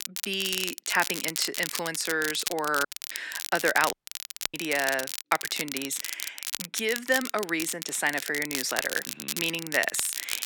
be tapping into influencers or other outlets media opportunities, give them a reason to sign up for your newsletter. Mm-hmm. Meaning, this,